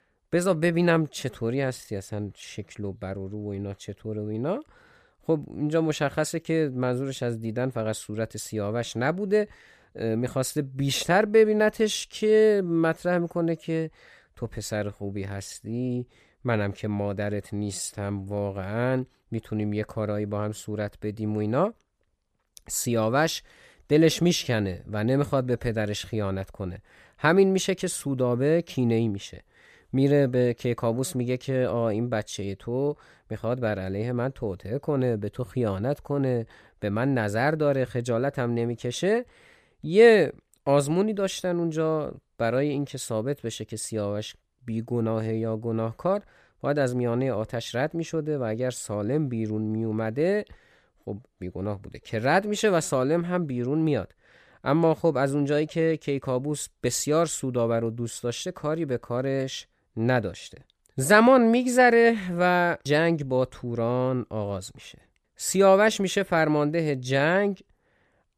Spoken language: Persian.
بزا ببینم چطوری هستی اصلا شکل و بر و رو و اینا چطور و اینا خب اینجا مشخصه که منظورش از دیدن فقط صورت سیاوش نبوده میخواسته بیشتر ببینتش که مطرح میکنه که تو پسر خوبی هستی منم که مادرت نیستم واقعا میتونیم یه کارایی با هم صورت بدیم و اینا سیاوش دلش میشکنه و نمیخواد به پدرش خیانت کنه همین میشه که سودابه کینهی میشه میره به کیکابوس میگه که آه این بچه تو میخواد بر علیه من توتهه کنه به تو خیانت کنه به من نظر داره خجالت هم نمیکشه. یه آزمونی داشتن اونجا برای اینکه ثابت بشه که سیاوش بیگناهه یا گناهکار باید از میانه آتش رد میشده و اگر سالم بیرون می میومده خب بیگناه بوده که رد میشه و سالم هم بیرون میاد اما خب از اونجایی که کیکابوس بسیار سوداور و دوست داشته کاری به کارش نداشته زمان میگذره و جنگ با توران آغاز میشه سیاوش میشه فرمانده جنگ